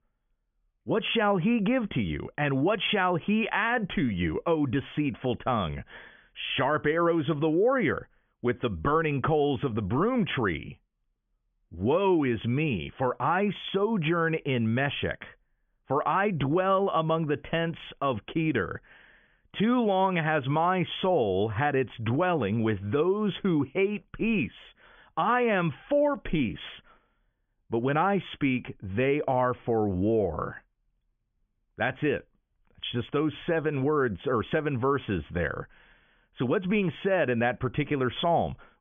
What shall he give to you, and what shall he add to you, O deceitful tongue? Sharp arrows of the warrior, with the burning coals of the broom tree. Woe is me, for I sojourn in Meshech, for I dwell among the tents of Kedar. Too long has my soul had its dwelling with those who hate peace. I am for peace. But when I speak, they are for war. That's it. It's just those seven words or seven verses there. So, what's being said in that particular psalm?